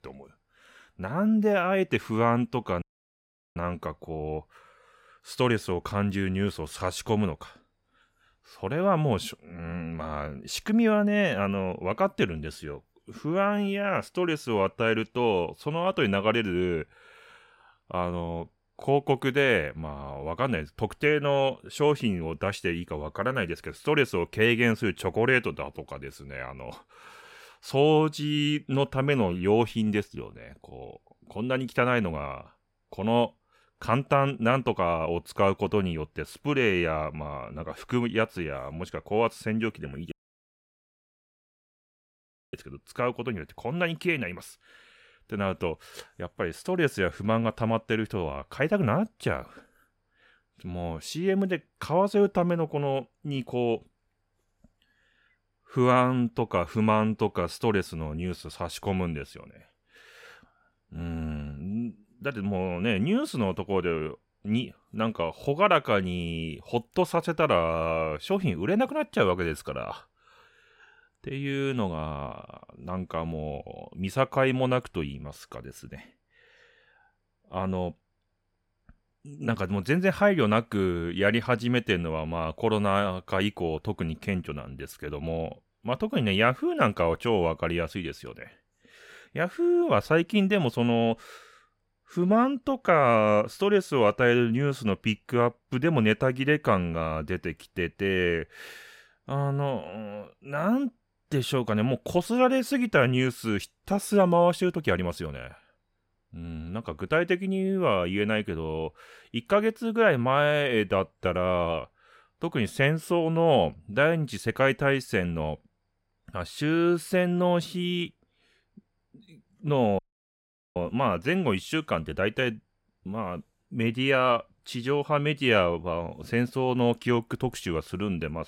て思う。なんであえて不安とかなんかこう、ストレスを感じるニュースを差し込むのか。それはもう、うん、まあ、仕組みはね、あの、わかってるんですよ。不安やストレスを与えると、その後に流れる、あの、広告で、まあ、わかんないです。特定の商品を出していいかわからないですけど、ストレスを軽減するチョコレートだとかですね、あの、掃除のための用品ですよね。こう、こんなに汚いのが、この簡単なんとかを使うことによって、スプレーや、まあ、なんか含むやつや、もしくは高圧洗浄機でもいいですけど、使うことによってこんなに綺麗になります。ってなると、やっぱりストレスや不満が溜まってる人は、買いたくなっちゃう。もう CM で買わせるためのこの、にこう、不安とか不満とかストレスのニュース差し込むんですよね。うん。だってもうね、ニュースのところで、に、なんかほがらかにほっとさせたら、商品売れなくなっちゃうわけですから。っていうのが、なんかもう、見境もなくと言いますかですね。あの、なんかもう全然配慮なくやり始めてるのはまあコロナ禍以降特に顕著なんですけどもまあ特にねヤフーなんかは超わかりやすいですよねヤフーは最近でもその不満とかストレスを与えるニュースのピックアップでもネタ切れ感が出てきててあの何でしょうかねもうこすられすぎたニュースひたすら回してる時ありますよねなんか具体的には言えないけど、1ヶ月ぐらい前だったら、特に戦争の第二次世界大戦のあ終戦の日の、まあ前後1週間って大体、まあメディア、地上派メディアは戦争の記憶特集はするんで、ま